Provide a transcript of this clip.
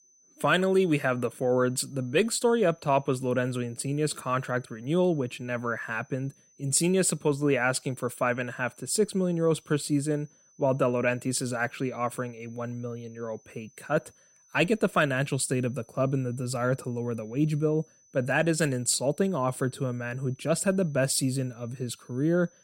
finally we have the forwards the big story up top was lorenzo incinia's contract renewal which never happened incinia supposedly asking for 5.5 to 6 million euros per season while delorentis is actually offering a 1 million euro pay cut i get the financial state of the club and the desire to lower the wage bill but that is an insulting offer to a man who just had the best season of his career